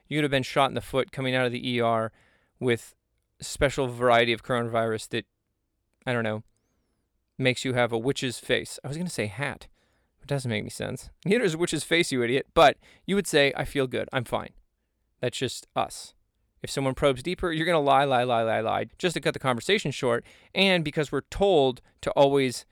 You'd have been shot in the foot coming out of the ER with a special variety of coronavirus that I don't know makes you have a witch's face. I was going to say hat, but it doesn't make any sense. You a witch's face, you idiot. But you would say, "I feel good. I'm fine." That's just us. If someone probes deeper, you're going to lie, lie, lie, lie, lie just to cut the conversation short, and because we're told to always